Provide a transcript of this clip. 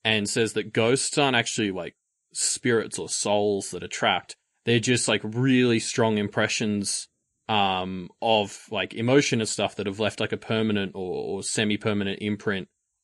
and says that ghosts aren't actually like spirits or souls that attract. They're just like really strong impressions um, of like emotion and stuff that have left like a permanent or, or semi permanent imprint